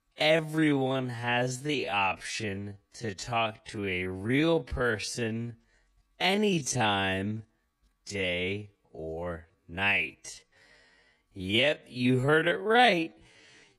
everyone has the option to talk to a real person anytime day or night yep you heard it right